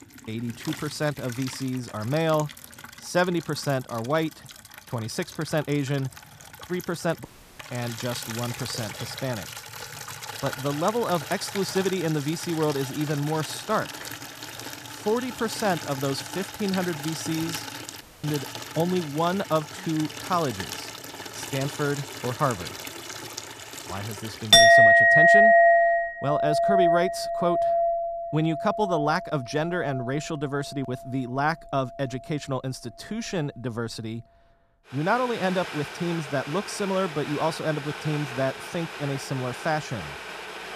82% of VCs are male, 70% are white, 26% Asian, 3% black, and just 1% Hispanic. But the level of exclusivity in the VC world is even more stark. 40% of those 1500 vcs attended only one of two colleges stanford or harvard why has this been getting so much attention well as kirby writes quote when you couple the lack of gender and racial diversity with the lack of educational institution diversity you not only end up with teams that look similar but you also end up with teams that think in a similar fashion